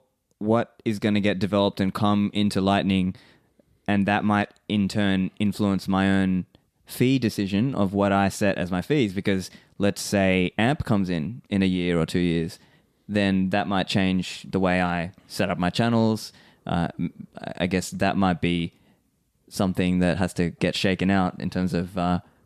what is going to get developed and come into Lightning. And that might in turn influence my own fee decision of what I set as my fees. Because let's say AMP comes in in a year or two years, then that might change the way I set up my channels. Uh, I guess that might be something that has to get shaken out in terms of. Uh,